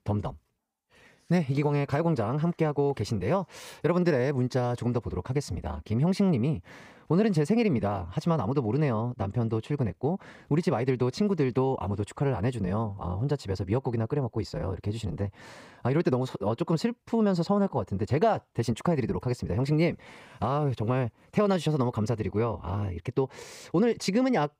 덤덤 네 이기공의 가요공장 함께하고 계신데요 여러분들의 문자 조금 더 보도록 하겠습니다 김형식님이 오늘은 제 생일입니다. 하지만 아무도 모르네요. 남편도 출근했고 우리 집 아이들도 친구들도 아무도 축하를 안 해주네요. 아 혼자 집에서 미역국이나 끓여먹고 있어요. 이렇게 해주시는데 아 이럴 때 너무 서, 어, 조금 슬프면서 서운할 것 같은데 제가 대신 축하해 드리도록 하겠습니다. 형식님 아 정말 태어나 주셔서 너무 감사드리고요. 아 이렇게 또 오늘 지금은